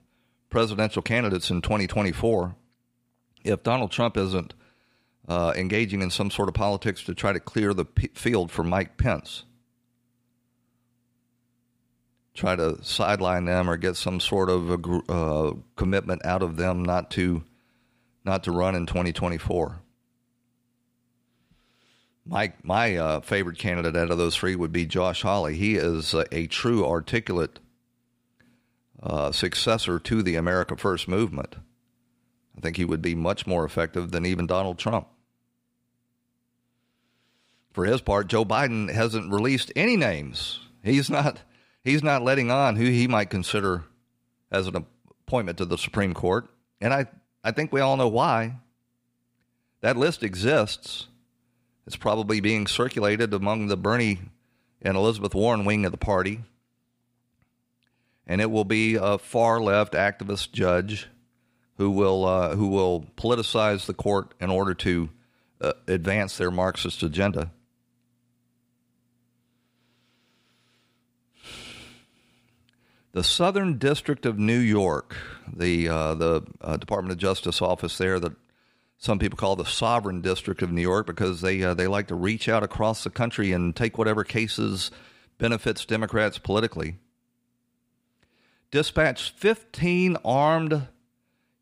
presidential candidates in twenty twenty four. If Donald Trump isn't uh, engaging in some sort of politics to try to clear the p- field for Mike Pence, try to sideline them or get some sort of a, uh, commitment out of them not to not to run in twenty twenty four. Mike, my, my uh, favorite candidate out of those three would be Josh Hawley. He is uh, a true articulate uh, successor to the America First movement. I think he would be much more effective than even Donald Trump. For his part, Joe Biden hasn't released any names. He's not he's not letting on who he might consider as an appointment to the Supreme Court, and I, I think we all know why. That list exists; it's probably being circulated among the Bernie and Elizabeth Warren wing of the party, and it will be a far left activist judge who will uh, who will politicize the court in order to uh, advance their Marxist agenda. The Southern District of New York, the, uh, the uh, Department of Justice office there, that some people call the sovereign district of New York because they, uh, they like to reach out across the country and take whatever cases benefits Democrats politically, dispatched 15 armed